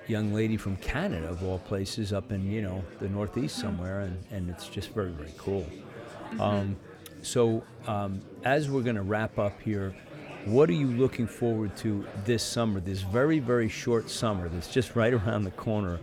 young lady from Canada of all places up in you know the northeast Mm -hmm. somewhere, and and it's just very, very cool. Mm -hmm. Um, so, um, as we're going to wrap up here. What are you looking forward to this summer, this very, very short summer that's just right around the corner?